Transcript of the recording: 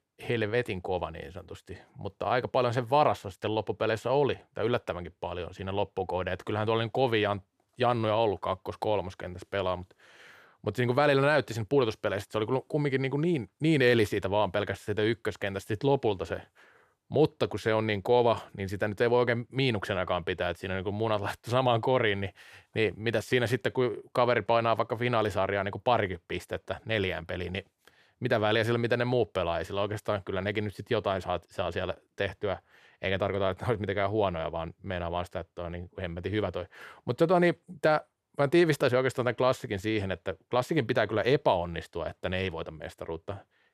heille vetin kova niin sanotusti, mutta aika paljon sen varassa sitten loppupeleissä oli, tai yllättävänkin paljon siinä loppukohdassa että kyllähän tuolla oli niin kovia Jannu ja ollut kakkos, kolmos kentässä pelaa, mutta, mutta niin kuin välillä näytti sen pudotuspeleissä, että se oli kumminkin niin, niin, niin eli siitä vaan pelkästään sitä ykköskentästä, sit lopulta se, mutta kun se on niin kova, niin sitä nyt ei voi oikein miinuksenakaan pitää, että siinä on niin munat laittu samaan koriin, niin, niin mitä siinä sitten, kun kaveri painaa vaikka finaalisarjaa niin kuin pistettä neljään peliin, niin mitä väliä sillä, miten ne muut pelaa, sillä oikeastaan, kyllä nekin nyt sitten jotain saa, saa siellä tehtyä, eikä tarkoita, että ne olisi mitenkään huonoja, vaan meinaa vasta, että on niin hemmetin hyvä toi. Mutta toi tota, niin, tää, mä tiivistäisin oikeastaan tämän klassikin siihen, että klassikin pitää kyllä epäonnistua, että ne ei voita mestaruutta.